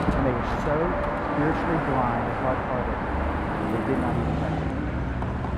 And they were so spiritually blind and hard hearted. That they did not even recognize it.